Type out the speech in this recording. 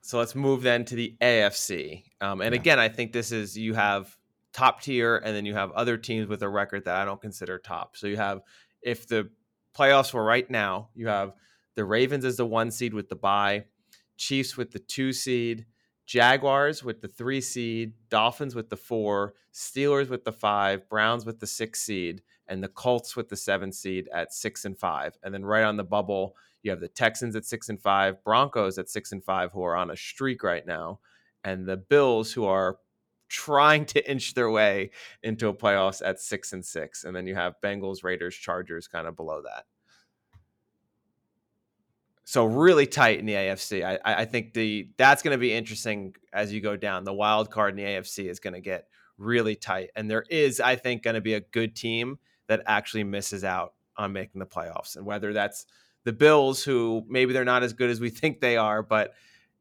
So let's move then to the AFC. Um and yeah. again I think this is you have Top tier, and then you have other teams with a record that I don't consider top. So you have, if the playoffs were right now, you have the Ravens as the one seed with the buy, Chiefs with the two seed, Jaguars with the three seed, Dolphins with the four, Steelers with the five, Browns with the six seed, and the Colts with the seven seed at six and five. And then right on the bubble, you have the Texans at six and five, Broncos at six and five, who are on a streak right now, and the Bills who are. Trying to inch their way into a playoffs at six and six, and then you have Bengals, Raiders, Chargers kind of below that. So really tight in the AFC. I, I think the that's going to be interesting as you go down. The wild card in the AFC is going to get really tight, and there is, I think, going to be a good team that actually misses out on making the playoffs. And whether that's the Bills, who maybe they're not as good as we think they are, but